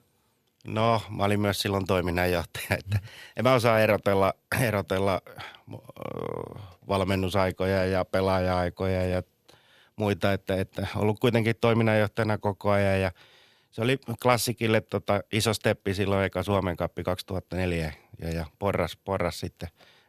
No, mä olin myös silloin toiminnanjohtaja. Että en mä osaa erotella, erotella, valmennusaikoja ja pelaaja-aikoja ja muita. Että, että ollut kuitenkin toiminnanjohtajana koko ajan. Ja se oli klassikille tota iso steppi silloin, eikä Suomen 2004 ja, ja, porras, porras sitten